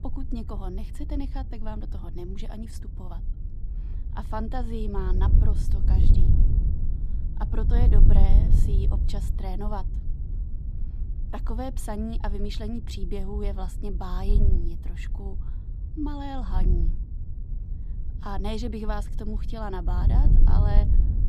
pokud někoho nechcete nechat, tak vám do toho nemůže ani vstupovat. A fantazii má naprosto každý. A proto je dobré si ji občas trénovat. Takové psaní a vymýšlení příběhů je vlastně bájení, je trošku malé lhaní. A ne, že bych vás k tomu chtěla nabádat, ale